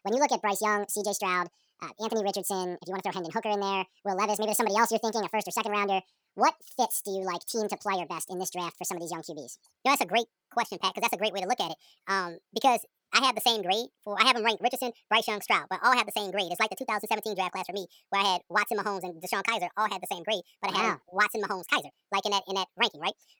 when you look at bryce young cj stroud uh, anthony richardson if you want to throw hendon hooker in there will levis maybe there's somebody else you're thinking a first or second rounder what fits do you like team to player best in this draft for some of these young QBs? You know that's a great question, Pat, because that's a great way to look at it. Um, because I have the same grade for I have them ranked: Richardson, Bryce Young, Stroud, but all have the same grade. It's like the 2017 draft class for me, where I had Watson, Mahomes, and Deshaun Kaiser all had the same grade, but I wow. had Watson, Mahomes, Kaiser like in that in that ranking, right?